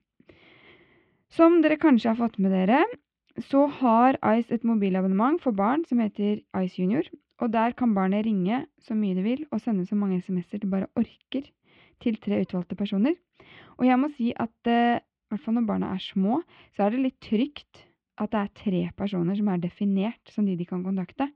Som dere kanskje har fått med dere, så har Ice et mobilabonnement for barn som heter Ice Junior. og Der kan barnet ringe så mye det vil og sende så mange SMS-er det bare orker, til tre utvalgte personer. Og jeg må si at hvert fall når barna er små, så er det litt trygt at det er tre personer som er definert som de de kan kontakte.